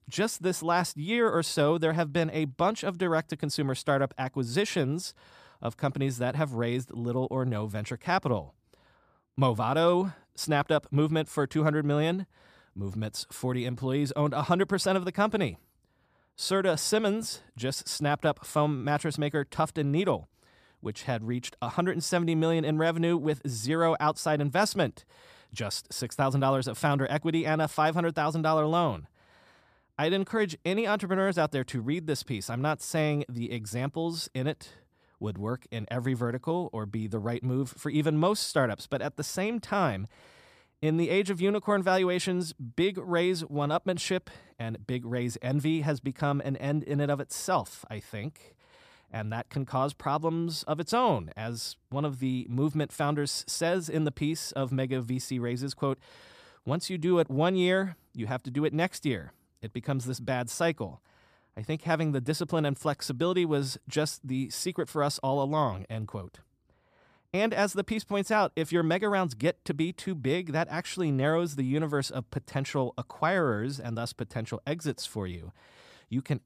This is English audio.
just this last year or so, there have been a bunch of direct-to-consumer startup acquisitions of companies that have raised little or no venture capital. Movado snapped up Movement for 200 million. Movement's 40 employees owned 100% of the company. Serta Simmons just snapped up foam mattress maker Tuft & Needle, which had reached 170 million in revenue with zero outside investment. Just $6,000 of founder equity and a $500,000 loan. I'd encourage any entrepreneurs out there to read this piece. I'm not saying the examples in it would work in every vertical or be the right move for even most startups. But at the same time, in the age of unicorn valuations, big raise one upmanship and big raise envy has become an end in and it of itself, I think. And that can cause problems of its own. As one of the movement founders says in the piece of Mega VC Raises, quote, once you do it one year, you have to do it next year. It becomes this bad cycle. I think having the discipline and flexibility was just the secret for us all along, end quote. And as the piece points out, if your mega rounds get to be too big, that actually narrows the universe of potential acquirers and thus potential exits for you. You can